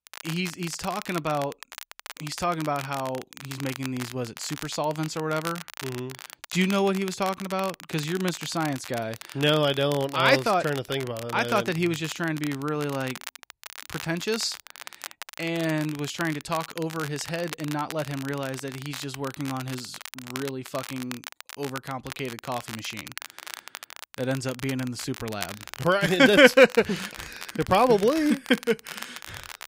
he's he's talking about he's talking about how he's making these was it super solvents or whatever? Mm-hmm. Do you know what he was talking about? Because you're Mr. Science Guy. No, I don't. I, I thought, was trying to think about it. I, I thought, thought I that he was just trying to be really like pretentious and was trying to talk over his head and not let him realize that he's just working on his really fucking overcomplicated coffee machine. That ends up being in the super lab. right. <that's>... <They're> probably.